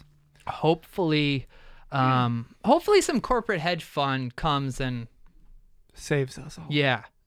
Hopefully, mm-hmm. um, hopefully some corporate hedge fund comes and saves us all. Yeah.